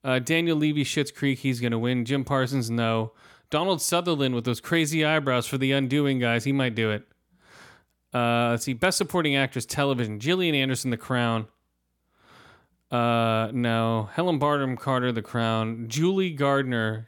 Daniel Levy, Schitt's Creek. He's going to win. Jim Parsons. No. Donald Sutherland with those crazy eyebrows for the undoing guys. He might do it. Uh, let's see. Best Supporting Actress, Television. Gillian Anderson, The Crown uh no helen Bartram carter the crown julie gardner